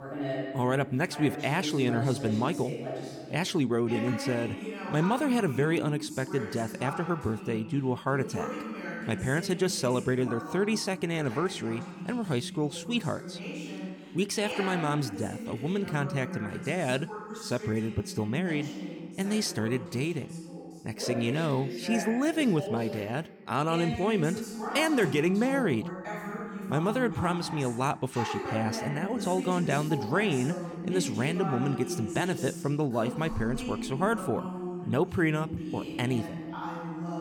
All right, up next we have Ashley and her husband Michael. Ashley wrote in and said, "My mother had a very unexpected death after her birthday due to a heart attack." My parents had just celebrated their 32nd anniversary and were high school sweethearts. Weeks after my mom's death, a woman contacted my dad, separated but still married, and they started dating. Next thing you know, she's living with my dad on unemployment and they're getting married. My mother had promised me a lot before she passed and now it's all gone down the drain and this random woman gets to benefit from the life my parents worked so hard for. No prenup or anything.